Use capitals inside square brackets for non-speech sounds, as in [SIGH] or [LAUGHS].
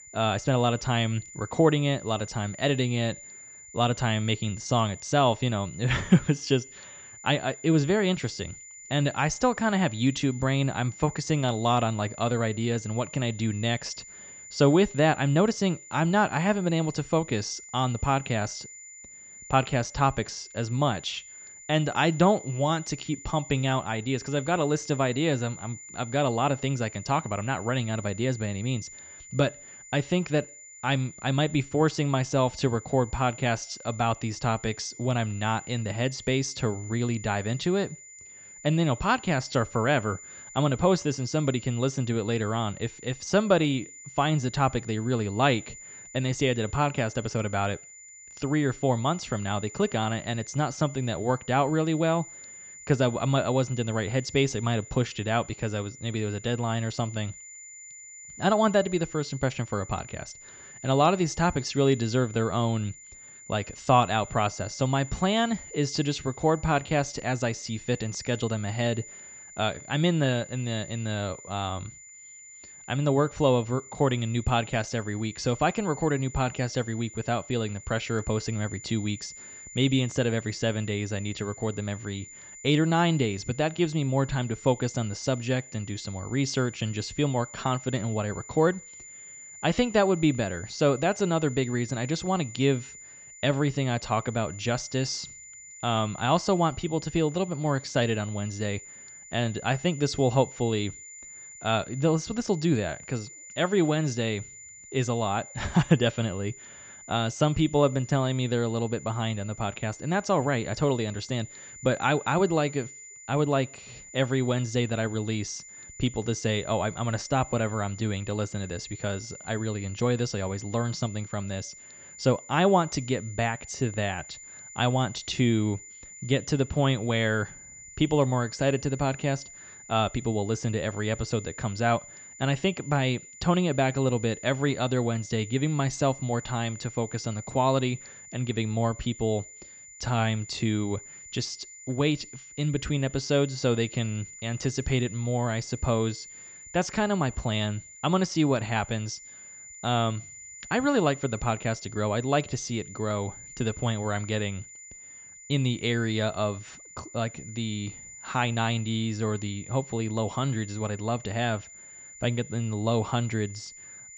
I spent a lot of time recording it, a lot of time editing it, a lot of time making the song itself. You know, it was just I. I it was very interesting. And I still kind of have YouTube brain. I'm focusing a lot on like other ideas and what can I do next. So with that, I'm noticing I'm not—I haven't been able to focus on the podcast podcast topics as much. And I don't want to keep pumping out ideas because I've got a list of ideas. i i have got a lot of things I can talk about. I'm not running out of ideas by any means. But I think that I'm—I might be forcing myself to record podcasts about these topics when I'm not in the headspace to really dive into it and then you know, podcasts are forever i'm going to post this and somebody can listen to it later on if, if somebody finds a topic they really like and they say i did a podcast episode about it three or four months from now they click on it and it's not something that worked out really well because I, I, I wasn't in the right headspace i might have pushed it out because i was maybe there was a deadline or something i don't want that to be the first impression for a podcast and a lot of these topics really deserve their own like thought out process so my plan is to just record podcasts as i see fit and schedule them ahead uh, i'm in the in the in the um, i'm in the workflow of recording a new podcast every week so if i can record a new podcast every week without feeling the pressure of posting them every two weeks maybe instead of every seven days i need to record them every eight or nine days but that gives me more time to focus on the subject and do some more research and just feel more confident in what i record i think that would be better so that's another big reason i just want to give everything i talk about justice um, i also want people to feel a little bit more excited on wednesday and i think this will hopefully uh, this will do that because every wednesday is a lot [LAUGHS] definitely uh, some people have been telling me they're a little bit behind on the podcast and that's all right i totally understand but I, I would like if i would like every wednesday that i release people to say oh I, i'm going to stop whatever i'm doing to listen to this because i really enjoy this i always learn something from this so I want to get back to that. I want to get to the point where people are more excited to the podcast. Uh, people will listen to every episode that comes out. And I think by toning it back a little bit, every other Wednesday, giving myself more time to focus on the quality and giving more people time to just wait in between episodes so they can anticipate it more, I suppose. That's kind of my plan. I'm going to see what happens. Um I really like for the podcast to grow. I'd like to see it grow to the point where I'm getting in the area of like the high 90s or the hopefully low hundreds, is what I'd love to have. If I can get in the low hundreds